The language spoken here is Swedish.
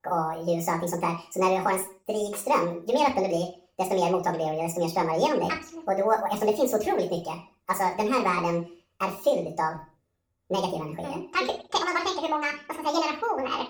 och ljus och allting sånt där, så när du har en stridström, ju mer öppen du blir, desto mer mottaglig blir du och desto mer strömmar det genom dig. Absolut. Och då, och eftersom det finns otroligt mycket, alltså den här världen är fylld av negativa energier. Mm. Om man bara tänker hur många, vad ska man säga, generationer,